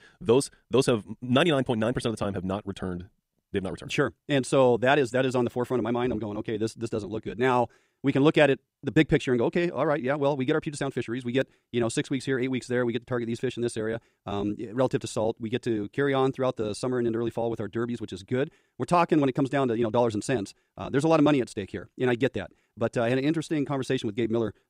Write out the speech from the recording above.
those those have 99 point nine percent of the time have not returned they have not returned sure and so that is that is on the forefront of my mind mm-hmm. I'm going okay this this doesn't look good now we can look at it. The big picture and go, okay, all right, yeah, well, we get our Puget Sound fisheries. We get, you know, six weeks here, eight weeks there. We get to target these fish in this area um, relative to salt. We get to carry on throughout the summer and into early fall with our derbies, which is good. We're talking when it comes down to, you know, dollars and cents, uh, there's a lot of money at stake here. And I get that. But uh, I had an interesting conversation with Gabe Miller